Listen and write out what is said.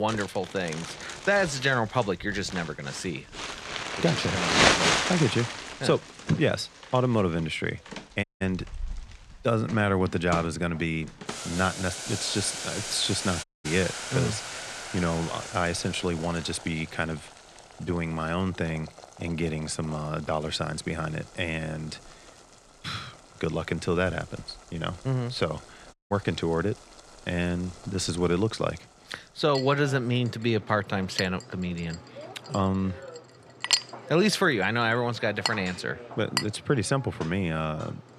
things that the general public you're just never going to see which gotcha. is kind of weird but i get you yeah. so yes automotive industry and doesn't matter what the job is going to be not nec- it's just it's just not be it because mm-hmm you know i essentially want to just be kind of doing my own thing and getting some uh, dollar signs behind it and phew, good luck until that happens you know mm-hmm. so working toward it and this is what it looks like so what does it mean to be a part-time stand-up comedian um at least for you i know everyone's got a different answer but it's pretty simple for me uh